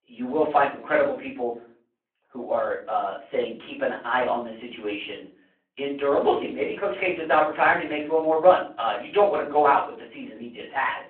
you will find some credible people who are uh, saying keep an eye on the situation in Durham. We'll see. Maybe Coach K does not retire and he makes one more run. Uh, you don't want to go out with the season he just had.